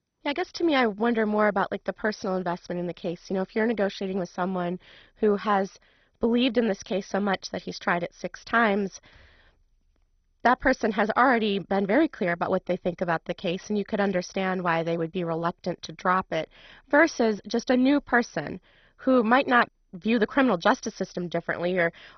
Yeah, I guess to me I wonder more about like the personal investment in the case. You know, if you're negotiating with someone who has believed in this case so much that he's tried it six times, that person has already been very clear about what they think about the case and you could understand why they would be reluctant to drop it versus just a new person who might not view the criminal justice system differently or